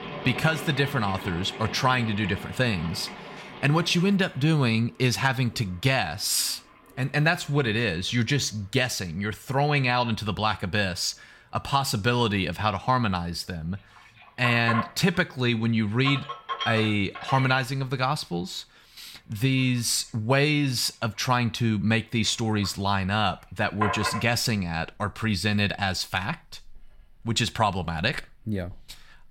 Because the different authors are trying to do different things. And what you end up doing is having to guess, and, and that's what it is. You're just guessing, you're throwing out into the black abyss a possibility of how to harmonize them. And typically, when you read a harmonizing of the Gospels, these ways of trying to make these stories line up that we're just guessing at are presented as fact, which is problematic. Yeah.